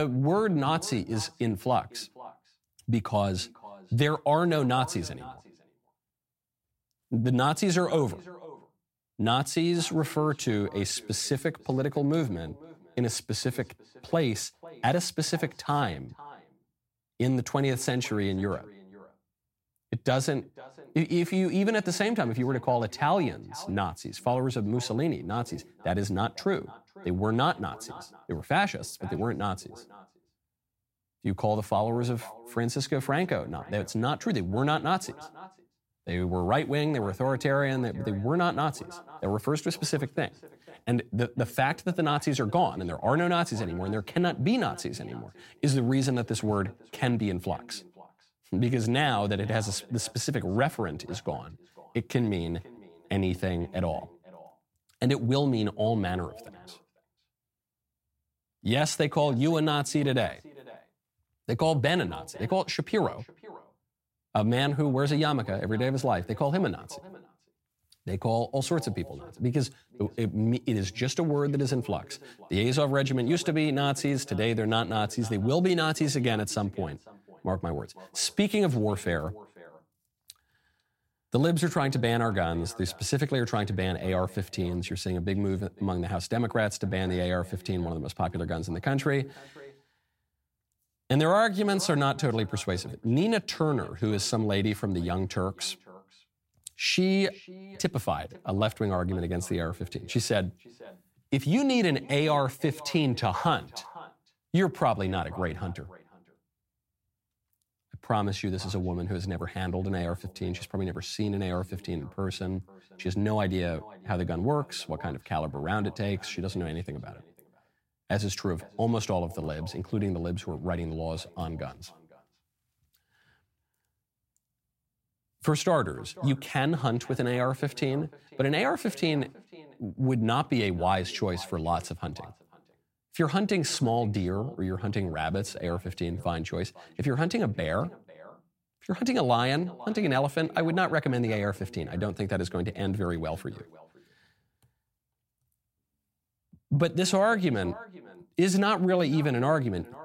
word nazi is in flux because there are no nazis anymore the nazis are over nazis refer to a specific political movement in a specific place at a specific time in the 20th century in Europe. It doesn't if you even at the same time, if you were to call Italians Nazis, followers of Mussolini Nazis, that is not true. They were not Nazis. They were fascists, but they weren't Nazis. If you call the followers of Francisco Franco, not that's not true. They were not Nazis. They were right wing, they were authoritarian, they, but they were not Nazis. That refers to a specific thing. And the, the fact that the Nazis are gone, and there are no Nazis anymore, and there cannot be Nazis anymore, is the reason that this word can be in flux, because now that it has a, the specific referent is gone, it can mean anything at all, and it will mean all manner of things. Yes, they call you a Nazi today. They call Ben a Nazi. They call it Shapiro, a man who wears a yarmulke every day of his life, they call him a Nazi. They call all sorts of people Nazis because it is just a word that is in flux. The Azov Regiment used to be Nazis. Today they're not Nazis. They will be Nazis again at some point. Mark my words. Speaking of warfare, the Libs are trying to ban our guns. They specifically are trying to ban AR 15s. You're seeing a big move among the House Democrats to ban the AR 15, one of the most popular guns in the country. And their arguments are not totally persuasive. Nina Turner, who is some lady from the Young Turks, she typified a left-wing argument against the AR15. She said, "If you need an AR15 to hunt, you're probably not a great hunter." I promise you this is a woman who has never handled an AR15. She's probably never seen an AR15 in person. She has no idea how the gun works, what kind of caliber round it takes. She doesn't know anything about it. As is true of almost all of the libs, including the libs who are writing the laws on guns, For starters, you can hunt with an AR 15, but an AR 15 would not be a wise choice for lots of hunting. If you're hunting small deer or you're hunting rabbits, AR 15, fine choice. If you're hunting a bear, if you're hunting a lion, hunting an elephant, I would not recommend the AR 15. I don't think that is going to end very well for you. But this argument is not really even an argument,